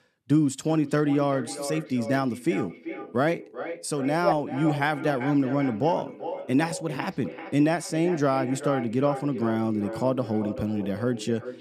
dudes 20, 30 yards safeties down the field, right? So now yeah. you have that room to run the ball. And that's what happened. In that same drive, you started to get off on the ground and they called the holding penalty that hurt you.